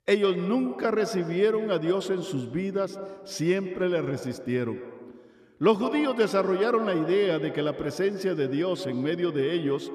ellos nunca recibieron a Dios en sus vidas, siempre le resistieron. Los judíos desarrollaron la idea de que la presencia de Dios en medio de ellos